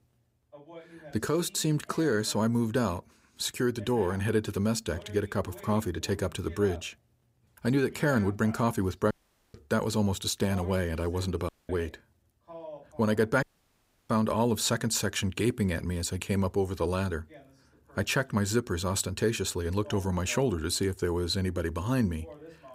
The coast seemed clear, so I moved out. "'secured the door and headed to the mess deck "'to get a cup of coffee to take up to the bridge. "'I knew that Karen would bring coffee with breakfast, "'but that was almost a stand away and I wasn't about wait. "'When I got back found all of second section gaping at me "'as I came up over the ladder. "'I checked my zippers ostentatiously "'and looked over my shoulder to see if there was anybody behind me.